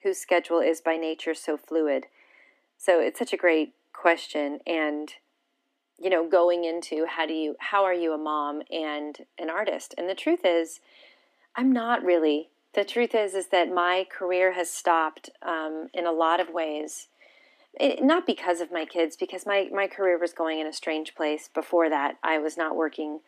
whose schedule is by nature so fluid so it's such a great question and you know going into how do you how are you a mom and an artist and the truth is i'm not really the truth is is that my career has stopped um, in a lot of ways it, not because of my kids because my my career was going in a strange place before that i was not working